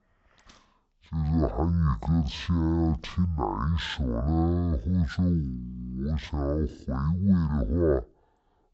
，就是韩语歌现在要听哪一首呢？或者说我想要回味的话